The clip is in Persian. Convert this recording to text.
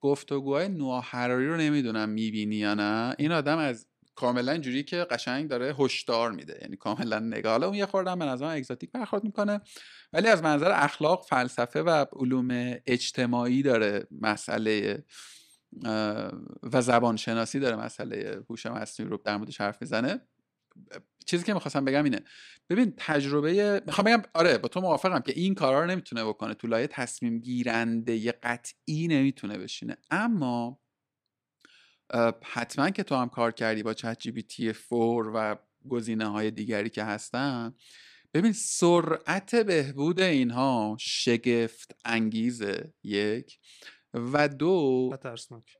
گفتگوهای نوحراری رو نمیدونم میبینی یا نه این آدم از کاملا جوری که قشنگ داره هشدار میده یعنی کاملا نگاه حالا اون یه خورده من از اگزاتیک برخورد میکنه ولی از منظر اخلاق فلسفه و علوم اجتماعی داره مسئله و زبانشناسی داره مسئله هوش مصنوعی رو در موردش حرف میزنه چیزی که میخواستم بگم اینه ببین تجربه میخوام خب بگم آره با تو موافقم که این کارا رو نمیتونه بکنه تو لایه تصمیم گیرنده یه قطعی نمیتونه بشینه اما حتما که تو هم کار کردی با چت جی بی فور و گزینه های دیگری که هستن ببین سرعت بهبود اینها شگفت انگیزه یک و دو آ...